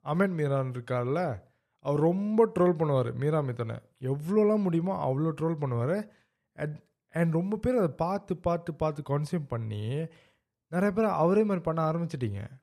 அமேன் மீரான் இருக்காதுல அவர் ரொம்ப ட்ரோல் பண்ணுவார் மீரா அமித்தனை எவ்வளோலாம் முடியுமோ அவ்வளோ ட்ரோல் பண்ணுவார் அட் அண்ட் ரொம்ப பேர் அதை பார்த்து பார்த்து பார்த்து கன்சியூம் பண்ணி நிறைய பேர் அவரே மாதிரி பண்ண ஆரம்பிச்சிட்டிங்க